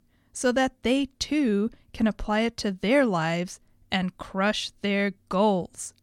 so that they too can apply it to their lives and crush their goals.